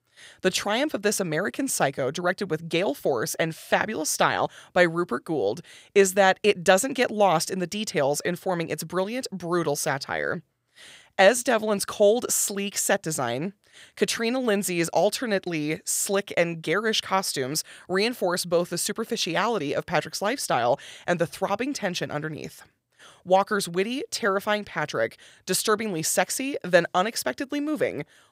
the triumph of this american psycho directed with gale force and fabulous style by rupert gould is that it doesn't get lost in the details informing its brilliant brutal satire as devlin's cold sleek set design katrina lindsay's alternately slick and garish costumes reinforce both the superficiality of patrick's lifestyle and the throbbing tension underneath walker's witty terrifying patrick disturbingly sexy then unexpectedly moving